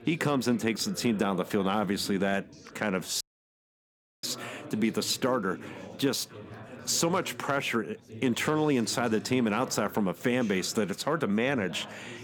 he comes and takes the team down the field and obviously that kind of case to be the starter just so much pressure internally inside the team and outside from a fan base that it's hard to manage